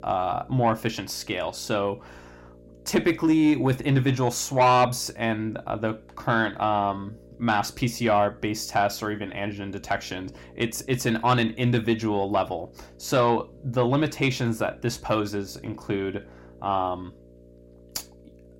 more efficient scale. So, typically with individual swabs and uh, the current. Um, Mass PCR-based tests or even antigen detections—it's—it's it's an on an individual level. So the limitations that this poses include um,